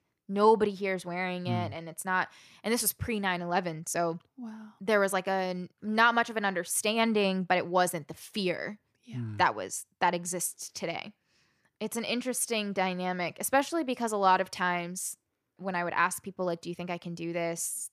nobody here is wearing it mm. and it's not and this was pre-9-11 so wow there was like a not much of an understanding but it wasn't the fear yeah. mm. that was that exists today it's an interesting dynamic, especially because a lot of times when I would ask people like do you think I can do this,